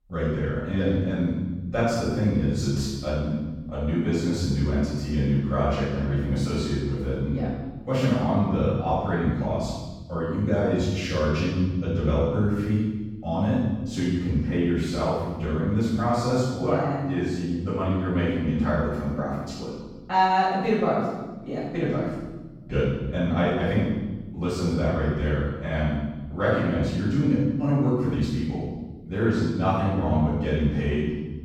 right there. And, yeah. and, and that's the thing is it's a, a new business, a new entity, a new project and everything associated with it. And yeah. Question on the operating costs. Are you guys charging a developer fee on it? so you can pay yourself during this process or yeah. is the money you're making entirely from the profits what uh, a bit of both yeah a bit of both good and I, I think listen to that right there and recognize you're doing a ton of work for these people there is nothing wrong with getting paid